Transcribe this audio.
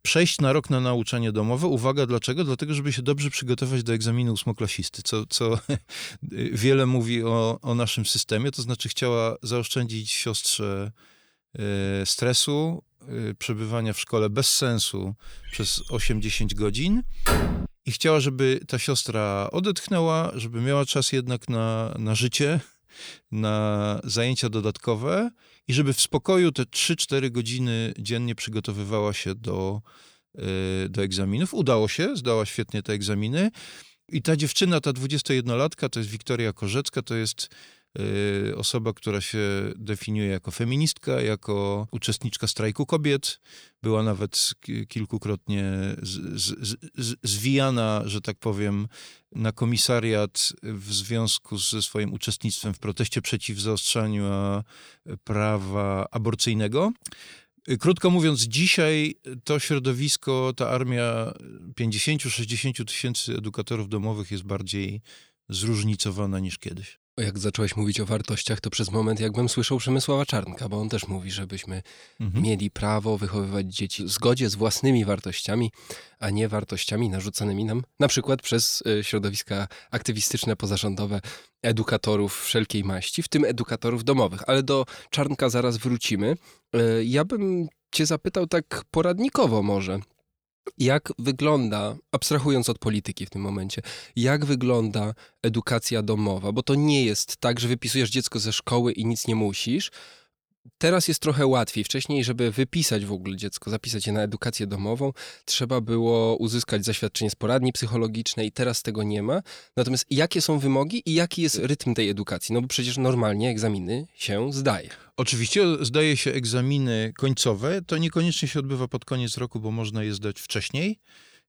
przejść na rok na nauczanie domowe. Uwaga, dlaczego? Dlatego, żeby się dobrze przygotować do egzaminu ósmoklasisty, co, co wiele mówi o, o naszym systemie, to znaczy chciała zaoszczędzić siostrze y, stresu. Przebywania w szkole bez sensu przez 80 godzin, i chciała, żeby ta siostra odetchnęła, żeby miała czas jednak na, na życie, na zajęcia dodatkowe, i żeby w spokoju te 3-4 godziny dziennie przygotowywała się do, do egzaminów. Udało się, zdała świetnie te egzaminy. I ta dziewczyna, ta 21-latka, to jest Wiktoria Korzecka, to jest. Osoba, która się definiuje jako feministka, jako uczestniczka strajku kobiet, była nawet kilkukrotnie z, z, z, zwijana, że tak powiem, na komisariat w związku ze swoim uczestnictwem w proteście przeciw zaostrzaniu prawa aborcyjnego. Krótko mówiąc, dzisiaj to środowisko, ta armia 50-60 tysięcy edukatorów domowych jest bardziej zróżnicowana niż kiedyś. Jak zacząłeś mówić o wartościach, to przez moment, jakbym słyszał, Przemysława Czarnka, bo on też mówi, żebyśmy mhm. mieli prawo wychowywać dzieci w zgodzie z własnymi wartościami, a nie wartościami narzucanymi nam na przykład przez środowiska aktywistyczne, pozarządowe edukatorów wszelkiej maści, w tym edukatorów domowych. Ale do czarnka zaraz wrócimy. Ja bym cię zapytał, tak poradnikowo może. Jak wygląda, abstrahując od polityki w tym momencie, jak wygląda edukacja domowa, bo to nie jest tak, że wypisujesz dziecko ze szkoły i nic nie musisz. Teraz jest trochę łatwiej. Wcześniej, żeby wypisać w ogóle dziecko, zapisać je na edukację domową, trzeba było uzyskać zaświadczenie z poradni psychologicznej, teraz tego nie ma. Natomiast jakie są wymogi i jaki jest rytm tej edukacji? No bo przecież normalnie egzaminy się zdaje. Oczywiście zdaje się egzaminy końcowe. To niekoniecznie się odbywa pod koniec roku, bo można je zdać wcześniej,